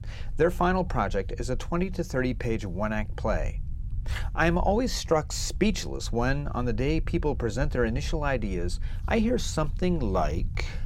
Their final project is a 20 20- to 30 page one act play. I am always struck speechless when, on the day people present their initial ideas, I hear something like